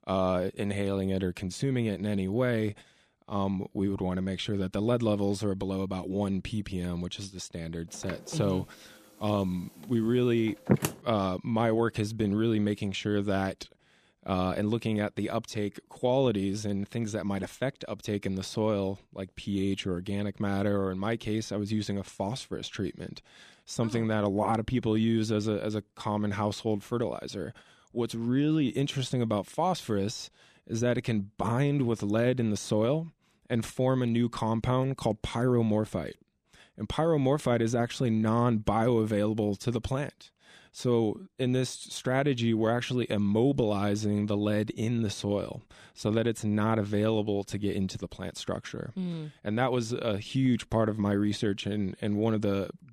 Uh, inhaling it or consuming it in any way, um, we would want to make sure that the lead levels are below about one ppm, which is the standard set. Mm-hmm. So, um, we really, uh, my work has been really making sure that, uh, and looking at the uptake qualities and things that might affect uptake in the soil, like pH or organic matter, or in my case, I was using a phosphorus treatment, something oh. that a lot of people use as a as a common household fertilizer. What's really interesting about phosphorus is that it can bind with lead in the soil and form a new compound called pyromorphite. And pyromorphite is actually non-bioavailable to the plant. So in this strategy, we're actually immobilizing the lead in the soil so that it's not available to get into the plant structure. Mm. And that was a huge part of my research and, and one of the